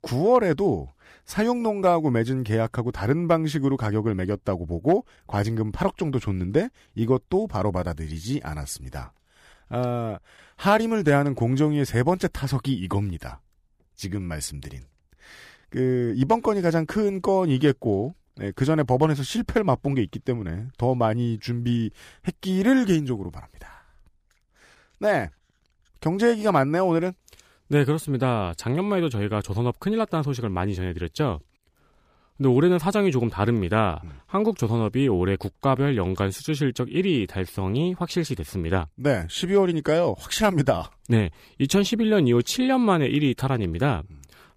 9월에도 사용 농가하고 맺은 계약하고 다른 방식으로 가격을 매겼다고 보고 과징금 8억 정도 줬는데 이것도 바로 받아들이지 않았습니다. 할림을 아, 대하는 공정위의 세 번째 타석이 이겁니다. 지금 말씀드린 그 이번 건이 가장 큰 건이겠고 네, 그 전에 법원에서 실패를 맛본 게 있기 때문에 더 많이 준비했기를 개인적으로 바랍니다. 네, 경제 얘기가 많네요 오늘은. 네, 그렇습니다. 작년 말에도 저희가 조선업 큰일 났다는 소식을 많이 전해드렸죠. 근데 올해는 사정이 조금 다릅니다. 음. 한국조선업이 올해 국가별 연간 수주실적 1위 달성이 확실시 됐습니다. 네, 12월이니까요. 확실합니다. 네, 2011년 이후 7년 만에 1위 탈환입니다.